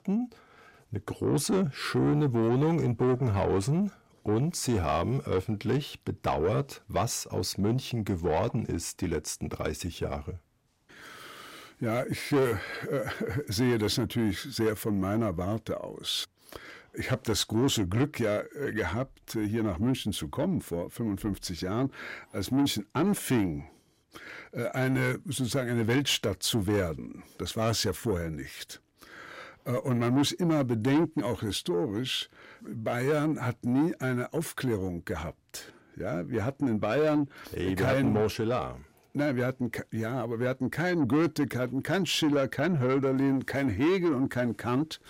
eine große, schöne Wohnung in Bogenhausen. Und Sie haben öffentlich bedauert, was aus München geworden ist, die letzten 30 Jahre. Ja, ich äh, sehe das natürlich sehr von meiner Warte aus. Ich habe das große Glück ja, gehabt, hier nach München zu kommen, vor 55 Jahren, als München anfing, eine, sozusagen eine Weltstadt zu werden. Das war es ja vorher nicht. Und man muss immer bedenken, auch historisch, Bayern hat nie eine Aufklärung gehabt. Ja, wir hatten in Bayern hey, keinen Moschela. Nein, wir hatten ja, aber wir hatten keinen Goethe, keinen Schiller, keinen Hölderlin, keinen Hegel und keinen Kant.